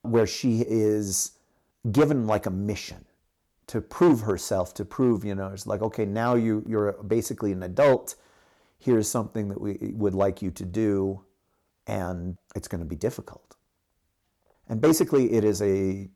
where she is given like a mission to prove herself to prove you know it's like okay now you, you're basically an adult here's something that we would like you to do and it's going to be difficult and basically it is a